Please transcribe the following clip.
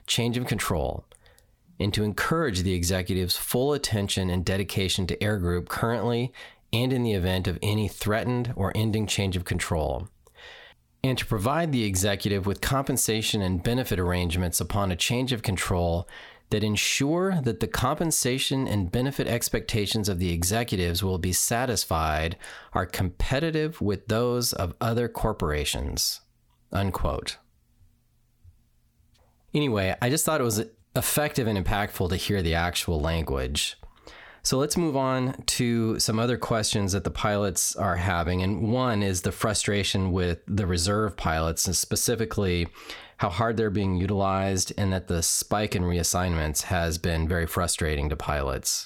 change of control, and to encourage the executive's full attention and dedication to air group currently and in the event of any threatened or ending change of control. And to provide the executive with compensation and benefit arrangements upon a change of control that ensure that the compensation and benefit expectations of the executives will be satisfied are competitive with those of other corporations. Unquote. Anyway, I just thought it was effective and impactful to hear the actual language. So let's move on to some other questions that the pilots are having. And one is the frustration with the reserve pilots and specifically how hard they're being utilized and that the spike in reassignments has been very frustrating to pilots.